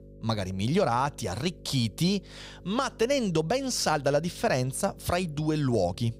magari migliorati, arricchiti, ma tenendo ben salda la differenza fra i due luoghi.